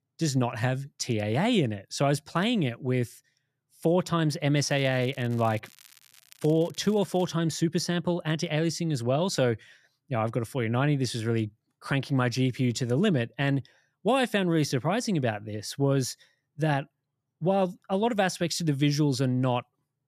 does not have TAA in it. So I was playing it with four times MSAA and like for two or four times super sample anti aliasing as well. So, you know, I've got a 4090. This is really cranking my GPU to the limit. And what I found really surprising about this was that while a lot of aspects to the visuals are not,